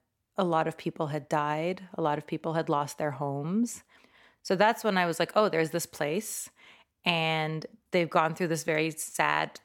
a lot of people had died, a lot of people had lost their homes. So that's when I was like, oh, there's this place. And they've gone through this very sad,